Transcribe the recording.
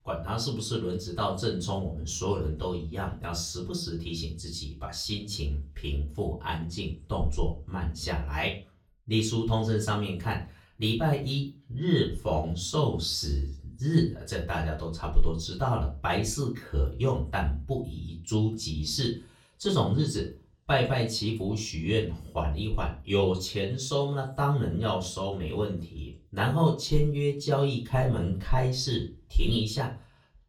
管他是不是轮值到正冲，我们所有人都一样，要时不时提醒自己，把心情平复、安静，动作慢下来。立书通顺上面看，礼拜一日逢受死日，这大家都差不多知道了。白事可用，但不宜诸吉事。这种日子。拜拜，祈福许愿，缓一缓。有钱收，那当然要收，没问题。然后签约交易开门开市，停一下